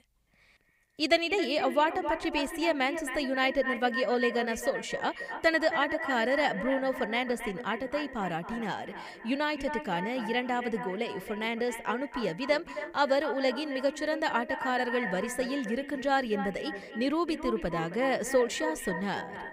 இதனிடையே அவ்வாட்டம் பற்றி பேசிய மான்செஸ்டர் யுனைடெட் நிர்வாகி ஓலேகன சோல்ஷா தனது ஆட்டக்காரர் ப்ரூனோ பெர்னாண்டஸின் ஆட்டத்தை பாராட்டினார் யுனைடெடுக்கான இரண்டாவது கோலை பெர்னாண்டஸ் அனுப்பிய விதம் அவர் உலகின் மிகச்சிறந்த ஆட்டக்காரர்கள் வரிசையில் இருக்கின்றார் என்பதை நிரூபித்திருப்பதாக சோல்ஷியா சொன்னார்